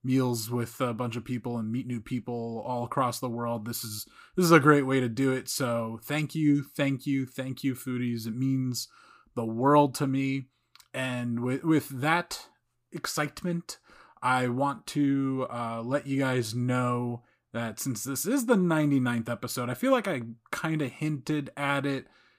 meals with a bunch of people and meet new people all across the world, this is this is a great way to do it. So thank you, thank you, thank you, foodies. It means the world to me. And with with that excitement, I want to uh, let you guys know that since this is the 99th episode, I feel like I kind of hinted at it.